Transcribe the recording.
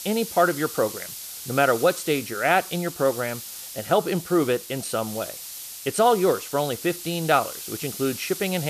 any part of your program, no matter what stage you're at in your program, and help improve it in some way. It's all yours for only $15, which includes shipping and